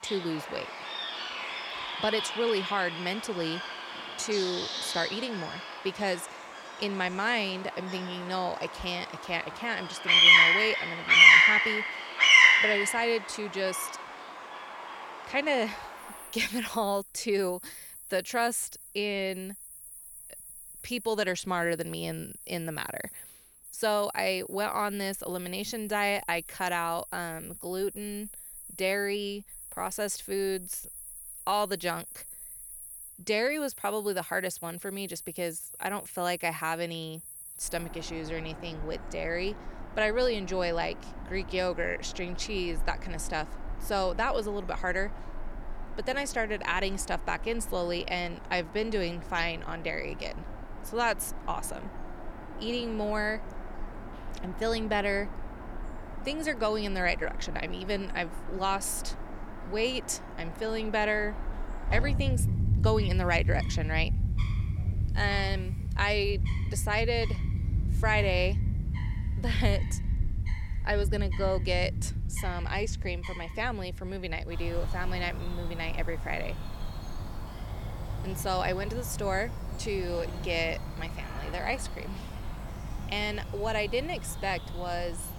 to lose weight. But it's really hard mentally to start eating more because in my mind I'm thinking no I can't I can't I can't I'm just going to gain more weight I'm going to be more unhappy. But I decided to just kind of give it all to the trust in people that are smarter than me in in the matter. So, I went on this elimination diet. I cut out um, gluten, dairy, processed foods, all the junk. Dairy was probably the hardest one for me just because I don't feel like I have any stomach issues or anything with dairy, but I really enjoy like Greek yogurt, string cheese, that kind of stuff. So, that was a little bit harder. But then I started adding stuff back in slowly, and I've been doing fine on dairy again. So, that's awesome. Eating more. I'm feeling better. Things are going in the right direction. I'm even I've lost weight. I'm feeling better. Everything's going in the right direction, right? And I decided Friday that I was gonna go get some ice cream for my family for movie night we do a family night movie night every Friday. And so I went to the store to get my family their ice cream. And what I didn't expect was,